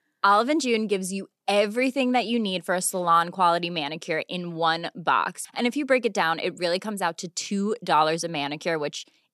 Olive and June gives you everything that you need for a salon quality manicure in one box. And if you break it down, it really comes out to $2 a manicure, which